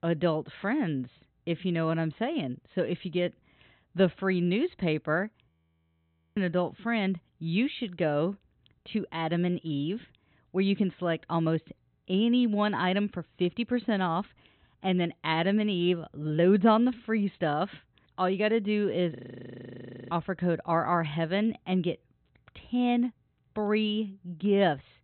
adult friends, if you know what I'm saying. So if you get the free newspaper an adult friend, you should go to Adam and Eve, where you can select almost any one item for 50% off. And then Adam and Eve loads on the free stuff. All you gotta do is offer code RRHEAVEN Heaven and get 10 free gifts.